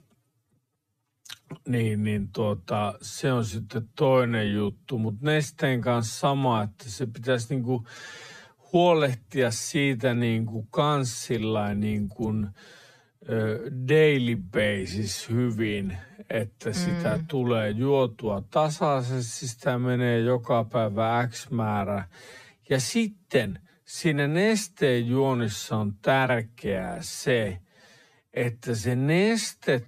niin, niin tuota, se on sitten toinen juttu. Mutta nesteen kanssa sama, että se pitäisi niin kuin huolehtia siitä myös niin niin daily basis hyvin, että sitä mm. tulee juotua tasaisesti, sitä menee joka päivä X määrä. Ja sitten siinä nesteen juonissa on tärkeää se, että se neste